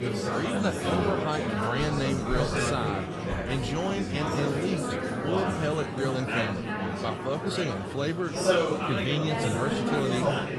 or even that overhyped brand name grill aside and join an elite wood pellet grilling family. By focusing on flavor, convenience, and versatility,